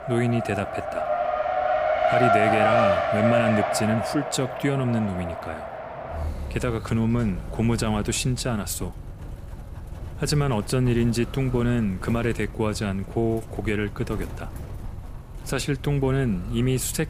노인이 대답했다. 발이 4개라 웬만한 늪지는 훌쩍 뛰어넘는 놈이니까요. 게다가 그놈은 고무장화도 신지 않았소. 하지만 어쩐 일인지 뚱보는 그 말에 대꾸하지 않고 고개를 끄덕였다. 사실 동보는 이미